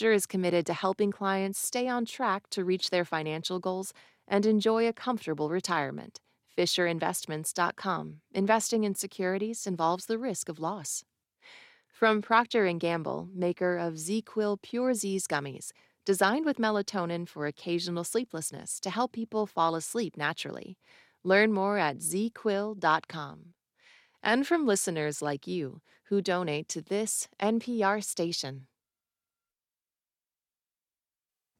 is committed to helping clients stay on track to reach their financial goals and enjoy a comfortable retirement. Fisherinvestments.com. Investing in securities involves the risk of loss. From Procter & Gamble, maker of Z Pure Z's gummies, designed with melatonin for occasional sleeplessness to help people fall asleep naturally. Learn more at zquil.com. And from listeners like you who donate to this NPR station.